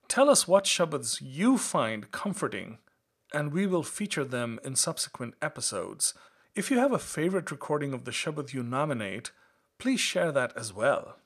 tell us what Shabbats you find comforting, and we will feature them in subsequent episodes. If you have a favorite recording of the Shabbat you nominate, please share that as well.